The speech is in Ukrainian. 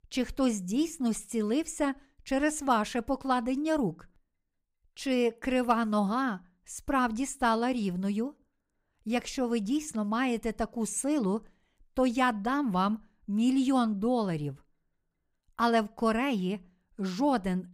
чи хтось дійсно зцілився через ваше покладення рук? Чи крива нога справді стала рівною? Якщо ви дійсно маєте таку силу, то я дам вам мільйон доларів. Але в Кореї жоден